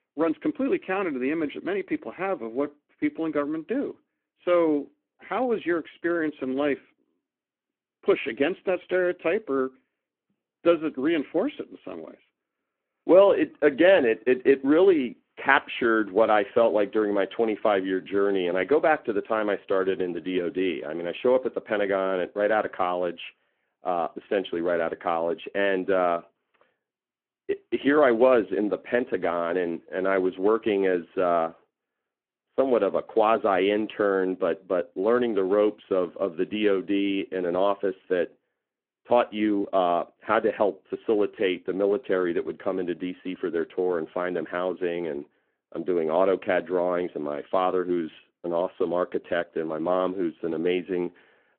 runs completely counter to the image that many people have of what people in government do. So, how has your experience in life push against that stereotype, or does it reinforce it in some ways? Well, it again, it it, it really. Captured what I felt like during my 25 year journey, and I go back to the time I started in the DoD. I mean, I show up at the Pentagon right out of college, uh, essentially right out of college, and uh, it, here I was in the Pentagon, and and I was working as uh, somewhat of a quasi intern, but but learning the ropes of of the DoD in an office that taught you uh, how to help facilitate the military that would come into dc for their tour and find them housing and i'm doing autocad drawings and my father who's an awesome architect and my mom who's an amazing